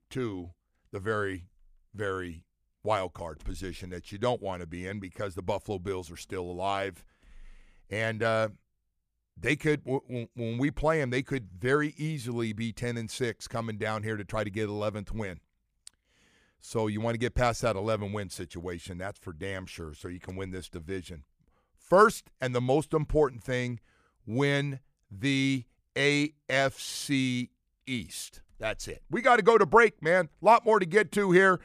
to the very, very wild card position that you don't want to be in because the Buffalo Bills are still alive. And uh, they could, w- w- when we play them, they could very easily be 10 and 6 coming down here to try to get 11th win. So you want to get past that 11 win situation. That's for damn sure so you can win this division. First and the most important thing win the AFC east that's it we gotta go to break man a lot more to get to here